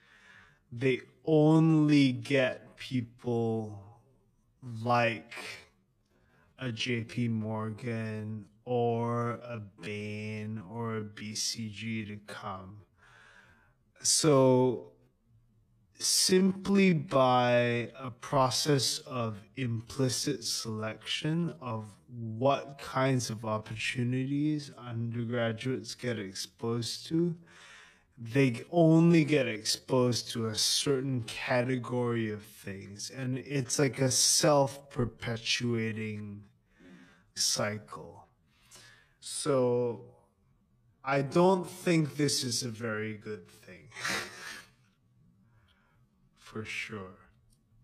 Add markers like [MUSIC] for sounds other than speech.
they only get people like a JP Morgan or a Bain or a BCG to come. So Simply by a process of implicit selection of what kinds of opportunities undergraduates get exposed to, they only get exposed to a certain category of things. And it's like a self perpetuating cycle. So I don't think this is a very good thing, [LAUGHS] for sure.